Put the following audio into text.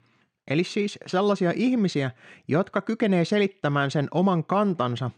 eli siis sellaisia ihmisiä, jotka kykenevät selittämään sen oman kantansa